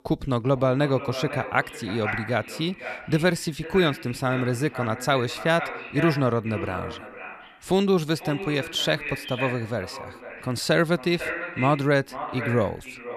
kupno globalnego koszyka akcji i obligacji, dywersyfikując tym samym ryzyko na cały świat i różnorodne branże. Fundusz występuje w trzech podstawowych wersjach: Conservative, Moderate i Growth